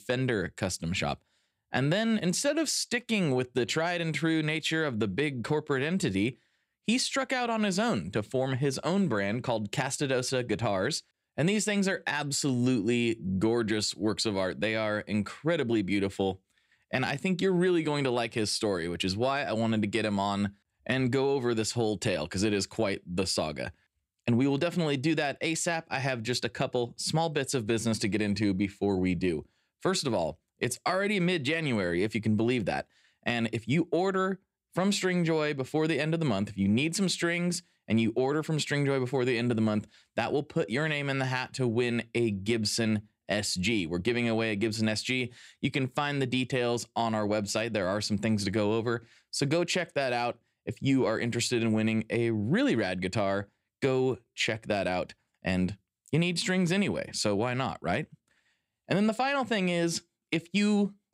Fender Custom Shop. And then instead of sticking with the tried and true nature of the big corporate entity, he struck out on his own to form his own brand called Castidosa Guitars and these things are absolutely gorgeous works of art they are incredibly beautiful and i think you're really going to like his story which is why i wanted to get him on and go over this whole tale because it is quite the saga and we will definitely do that asap i have just a couple small bits of business to get into before we do first of all it's already mid-january if you can believe that and if you order from stringjoy before the end of the month if you need some strings and you order from stringjoy before the end of the month that will put your name in the hat to win a Gibson SG. We're giving away a Gibson SG. You can find the details on our website. There are some things to go over. So go check that out if you are interested in winning a really rad guitar. Go check that out and you need strings anyway, so why not, right? And then the final thing is if you